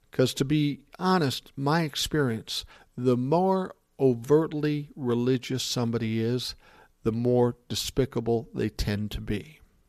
because to be honest, my experience, the more overtly religious somebody is, the more despicable they tend to be.